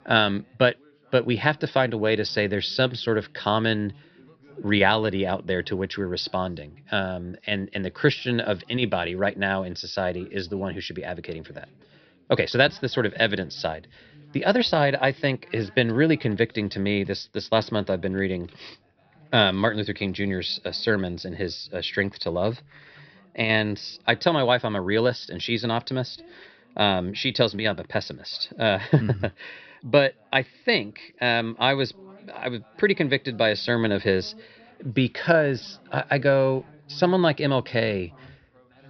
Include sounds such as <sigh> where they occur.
um, but but we have to find a way to say there's some sort of common reality out there to which we're responding. Um and and the christian of anybody right now in society is the one who should be advocating for that. Okay, so that's the sort of evidence side. The other side I think has been really convicting to me this this last month I've been reading um Martin Luther King Jr's uh, sermons and his uh, strength to love. And I tell my wife I'm a realist and she's an optimist. Um, she tells me I'm a pessimist. Uh, mm-hmm. <laughs> but I think um, I was I was pretty convicted by a sermon of his because I, I go, someone like MLK